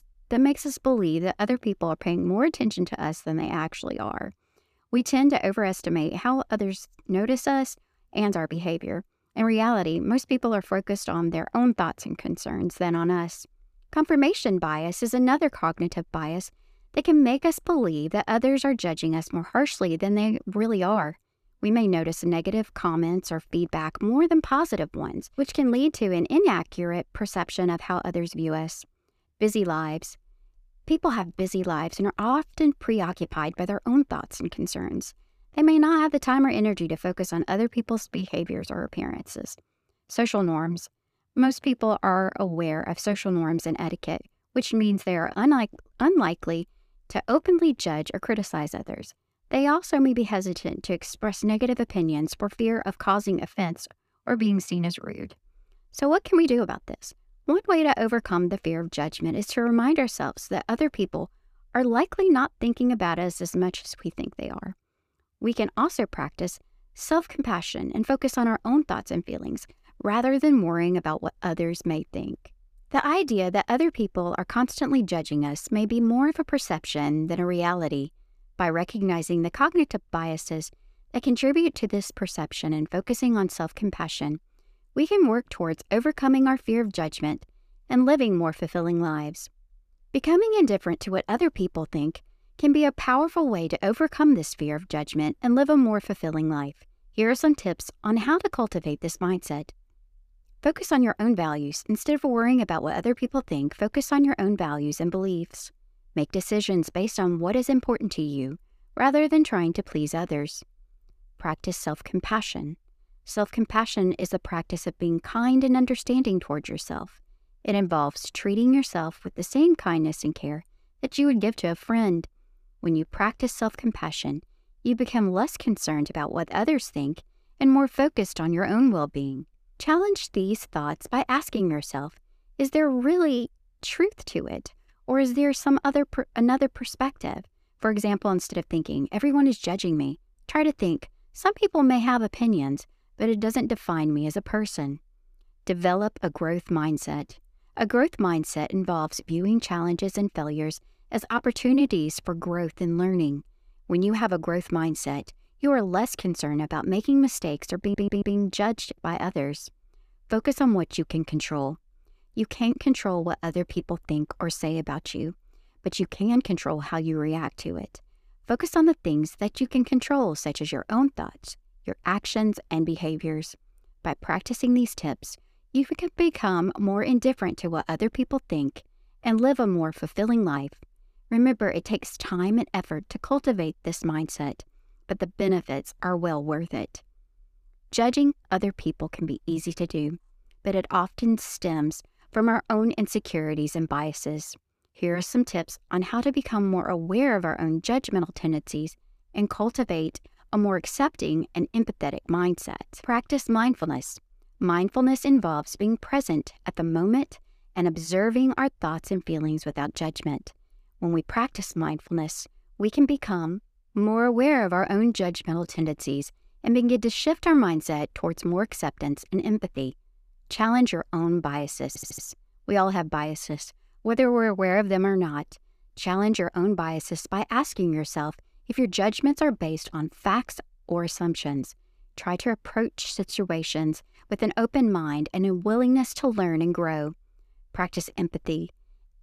that makes us believe that other people are paying more attention to us than they actually are we tend to overestimate how others notice us and our behavior in reality most people are focused on their own thoughts and concerns than on us confirmation bias is another cognitive bias that can make us believe that others are judging us more harshly than they really are we may notice negative comments or feedback more than positive ones which can lead to an inaccurate perception of how others view us busy lives People have busy lives and are often preoccupied by their own thoughts and concerns. They may not have the time or energy to focus on other people's behaviors or appearances. Social norms Most people are aware of social norms and etiquette, which means they are unlike, unlikely to openly judge or criticize others. They also may be hesitant to express negative opinions for fear of causing offense or being seen as rude. So, what can we do about this? One way to overcome the fear of judgment is to remind ourselves that other people are likely not thinking about us as much as we think they are. We can also practice self compassion and focus on our own thoughts and feelings rather than worrying about what others may think. The idea that other people are constantly judging us may be more of a perception than a reality. By recognizing the cognitive biases that contribute to this perception and focusing on self compassion, we can work towards overcoming our fear of judgment and living more fulfilling lives. Becoming indifferent to what other people think can be a powerful way to overcome this fear of judgment and live a more fulfilling life. Here are some tips on how to cultivate this mindset. Focus on your own values instead of worrying about what other people think, focus on your own values and beliefs. Make decisions based on what is important to you rather than trying to please others. Practice self compassion. Self-compassion is a practice of being kind and understanding towards yourself. It involves treating yourself with the same kindness and care that you would give to a friend. When you practice self-compassion, you become less concerned about what others think and more focused on your own well-being. Challenge these thoughts by asking yourself, is there really truth to it, or is there some other per- another perspective? For example, instead of thinking everyone is judging me, try to think some people may have opinions but it doesn't define me as a person. Develop a growth mindset. A growth mindset involves viewing challenges and failures as opportunities for growth and learning. When you have a growth mindset, you are less concerned about making mistakes or being judged by others. Focus on what you can control. You can't control what other people think or say about you, but you can control how you react to it. Focus on the things that you can control, such as your own thoughts. Your actions and behaviors. By practicing these tips, you can become more indifferent to what other people think and live a more fulfilling life. Remember, it takes time and effort to cultivate this mindset, but the benefits are well worth it. Judging other people can be easy to do, but it often stems from our own insecurities and biases. Here are some tips on how to become more aware of our own judgmental tendencies and cultivate. A more accepting and empathetic mindset. Practice mindfulness. Mindfulness involves being present at the moment and observing our thoughts and feelings without judgment. When we practice mindfulness, we can become more aware of our own judgmental tendencies and begin to shift our mindset towards more acceptance and empathy. Challenge your own biases. We all have biases, whether we're aware of them or not. Challenge your own biases by asking yourself if your judgments are based on facts. Or assumptions. Try to approach situations with an open mind and a willingness to learn and grow. Practice empathy.